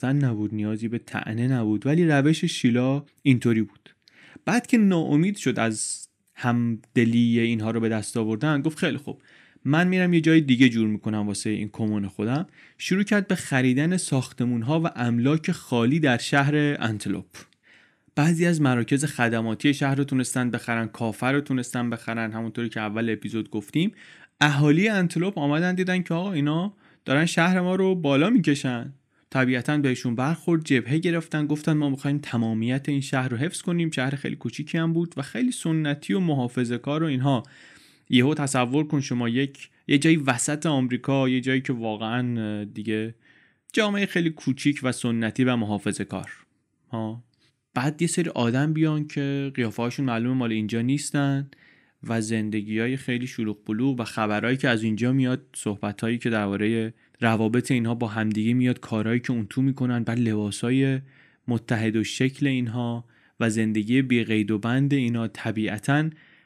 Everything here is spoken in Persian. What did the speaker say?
نبود نیازی به تعنه نبود ولی روش شیلا اینطوری بود بعد که ناامید شد از همدلی اینها رو به دست آوردن گفت خیلی خوب من میرم یه جای دیگه جور میکنم واسه این کمون خودم شروع کرد به خریدن ساختمون ها و املاک خالی در شهر انتلوپ بعضی از مراکز خدماتی شهر رو تونستن بخرن کافر رو تونستن بخرن همونطوری که اول اپیزود گفتیم اهالی انتلوپ آمدن دیدن که آقا اینا دارن شهر ما رو بالا میکشن طبیعتا بهشون برخورد جبهه گرفتن گفتن ما میخوایم تمامیت این شهر رو حفظ کنیم شهر خیلی کوچیکی هم بود و خیلی سنتی و محافظه کار و اینها یهو تصور کن شما یک یه جایی وسط آمریکا یه جایی که واقعا دیگه جامعه خیلی کوچیک و سنتی و محافظه کار ها بعد یه سری آدم بیان که قیافه هاشون معلوم مال اینجا نیستن و زندگی های خیلی شلوغ بلو و خبرهایی که از اینجا میاد صحبت هایی که درباره روابط اینها با همدیگه میاد کارهایی که اون تو میکنن بر لباس های متحد و شکل اینها و زندگی بی غید و بند اینها طبیعتا